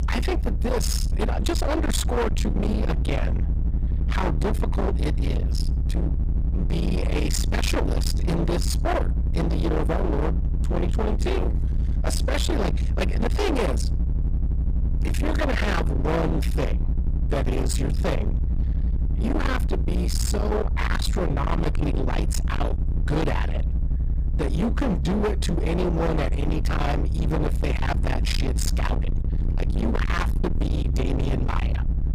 I think that this it just underscored to me again how difficult it is to be a specialist in this sport in the year of our Lord twenty twenty two, especially like like the thing is. If you're going to have one thing that is your thing, you have to be so astronomically lights out good at it that you can do it to anyone at any time, even if they have that shit scouted. Like, you have to be Damian Maya